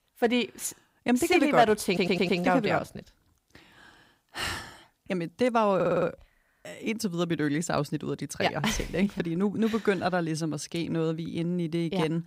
fordi jamen, det se kan lige, vi hvad godt. du tænker det om det godt. afsnit. Jamen, det var jo indtil videre mit yderligste ud af de tre år ja. Ikke? Fordi nu, nu begynder der ligesom at ske noget, og vi er inde i det igen.